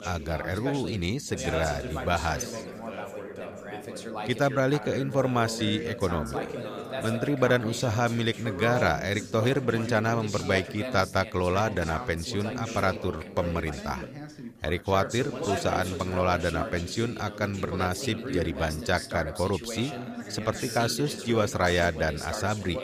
agar RUU ini segera dibahas. Kita beralih ke informasi ekonomi. Menteri Badan Usaha milik negara Erick Thohir berencana memperbaiki tata kelola dana pensiun aparatur pemerintah. Erick khawatir perusahaan pengelola dana pensiun akan bernasib jadi bancakan korupsi seperti kasus Jiwasraya dan Asabri